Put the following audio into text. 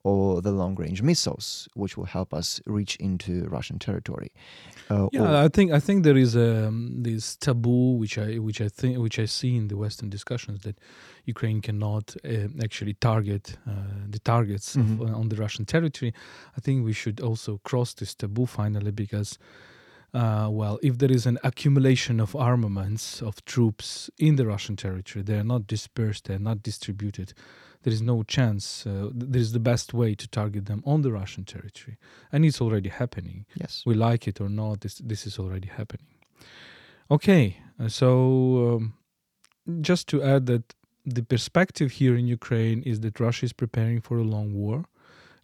or the long-range missiles, which will help us reach into Russian territory. Uh, yeah, I think I think there is a um, this taboo, which I which I think which I see in the Western discussions that Ukraine cannot uh, actually target uh, the targets mm-hmm. of, uh, on the Russian territory. I think we should also cross this taboo finally because. Uh, well, if there is an accumulation of armaments, of troops in the russian territory, they are not dispersed, they are not distributed. there is no chance. Uh, there is the best way to target them on the russian territory. and it's already happening. yes, we like it or not, this, this is already happening. okay, so um, just to add that the perspective here in ukraine is that russia is preparing for a long war.